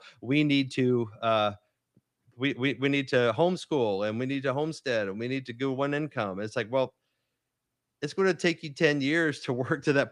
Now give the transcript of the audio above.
we need to uh we, we, we need to homeschool and we need to homestead and we need to go one income it's like well it's going to take you 10 years to work to that